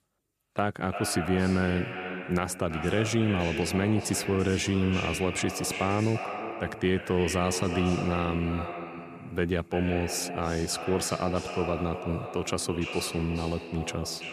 Tak ako si vieme nastaviť režim alebo zmeniť si svoj režim a zlepšiť si spánok, tak tieto zásady nám vedia pomôcť aj skôr sa adaptovať na tento časový posun na letný čas.